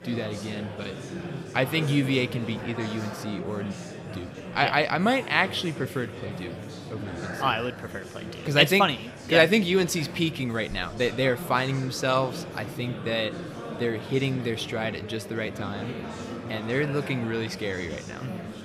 do that again but i think uva can beat either unc or duke yeah. I, I, I might actually prefer to play duke over UNC. Oh, I would prefer to play Duke. because It's I think, funny. Yeah. I think UNC's peaking right now. They, they are finding themselves. I think that they're hitting their stride at just the right time and they're looking really scary right now.